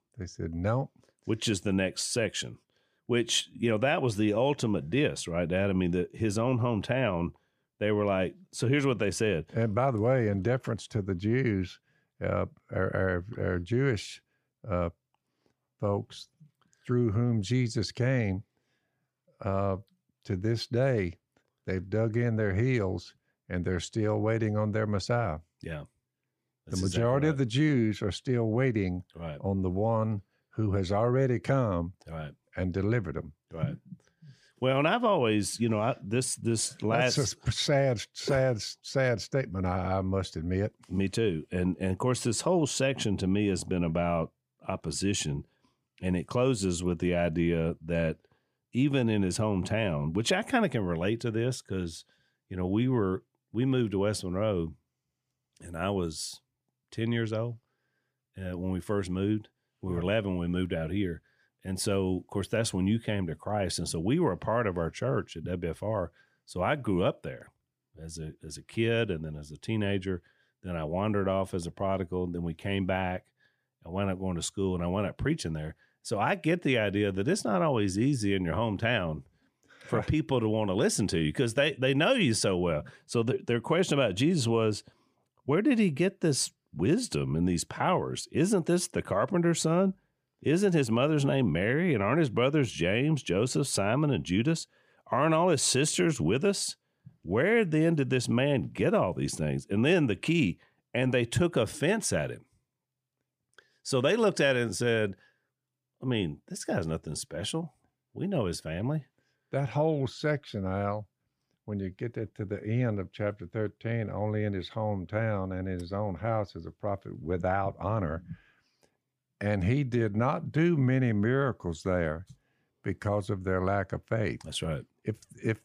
They said no. Which is the next section? Which you know that was the ultimate diss, right, Dad? I mean, the, his own hometown. They were like, so here's what they said. And by the way, in deference to the Jews, uh, our, our, our Jewish uh, folks, through whom Jesus came, uh, to this day, they've dug in their heels. And they're still waiting on their Messiah. Yeah, the majority exactly right. of the Jews are still waiting right. on the one who has already come right. and delivered them. Right. Well, and I've always, you know, I, this this last that's a sad, sad, sad statement. I, I must admit. Me too. And and of course, this whole section to me has been about opposition, and it closes with the idea that even in his hometown, which I kind of can relate to this because you know we were. We moved to West Monroe and I was 10 years old when we first moved. We were 11 when we moved out here. And so, of course, that's when you came to Christ. And so, we were a part of our church at WFR. So, I grew up there as a, as a kid and then as a teenager. Then, I wandered off as a prodigal. And then, we came back. I wound up going to school and I wound up preaching there. So, I get the idea that it's not always easy in your hometown. For people to want to listen to you because they, they know you so well. So, the, their question about Jesus was, where did he get this wisdom and these powers? Isn't this the carpenter's son? Isn't his mother's name Mary? And aren't his brothers James, Joseph, Simon, and Judas? Aren't all his sisters with us? Where then did this man get all these things? And then the key, and they took offense at him. So, they looked at it and said, I mean, this guy's nothing special. We know his family. That whole section, Al, when you get to the end of chapter 13, only in his hometown and in his own house as a prophet without honor, and he did not do many miracles there because of their lack of faith. That's right. If, if